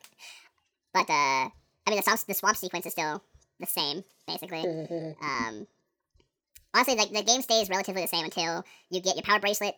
but uh, I mean the swamp the swamp sequence is still the same. Basically, um, honestly, the, the game stays relatively the same until you get your power bracelet